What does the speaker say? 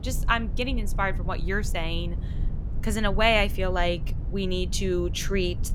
just i'm getting inspired from what you're saying because in a way i feel like we need to treat